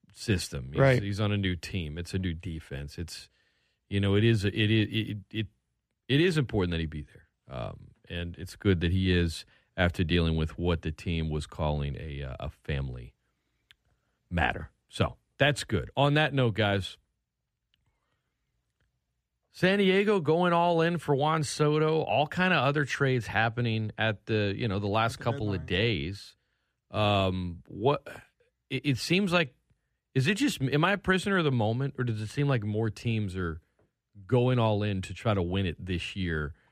system. He's, right. he's on a new team. It's a new defense. It's you know its it is it is it it, it it is important that he be there. Um, and it's good that he is after dealing with what the team was calling a a family matter. So that's good. On that note, guys. San Diego going all in for Juan Soto. All kind of other trades happening at the, you know, the last the couple line. of days. Um What, it, it seems like, is it just, am I a prisoner of the moment? Or does it seem like more teams are going all in to try to win it this year?